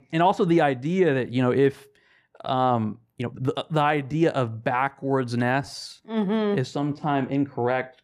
and also the idea that you know if um you know the, the idea of backwardsness mm-hmm. is sometimes incorrect